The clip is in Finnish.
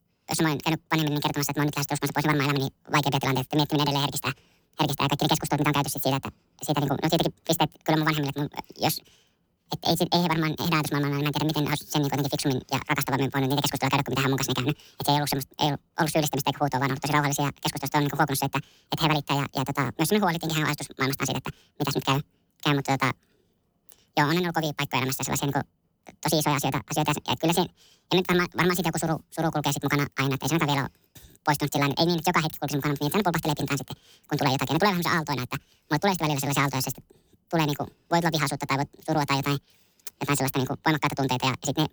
jos mä olen käynyt vanhemmille niin kertomassa, että mä oon nyt lähestyä uskonnosta pois, niin varmaan elämäni vaikeampia tilanteita, että miettiminen edelleen herkistää, herkistää ja kaikki ne keskustelut, mitä on käyty sit siitä, että siitä, että siitä niin kun, no siitäkin pisteet kyllä mun vanhemmille, että mun, jos, et ei, sit, ei he varmaan ehdä ajatusmaailmaan, niin mä en tiedä, miten olisi sen niin fiksummin ja rakastavammin voinut niitä keskusteluja käydä, kuin mitä hän on mun kanssa ne käynyt. Että se ei ollut semmoista, ei ollut, ollut syyllistämistä eikä huutoa, vaan on ollut tosi rauhallisia. Keskustelusta on niin huokunut se, että, että he välittää ja, ja tota, myös semmoinen huoli hän on maailmastaan siitä, että mitäs nyt käy. käy mutta tota, joo, on ollut kovia paikkoja elämässä ja sellaisia niin kuin, tosi isoja asioita. asioita ja, että kyllä en varmaan, varmaan siitä joku suru, suru kulkee sit mukana aina, että ei vielä ole poistunut sillä tavalla, että ei niin, että joka hetki kulkisi mukana, mutta niin, että se aina pulpahtelee pintaan sitten, kun tulee jotakin. Ja ne tulee vähän se aaltoina, että mulla tulee sitten välillä sellaisia aaltoja, joissa sitten tulee niin kuin, voi tulla vihaisuutta tai voi surua tai jotain jotain sellaista niin kuin voimakkaita tunteita ja, ja sitten ne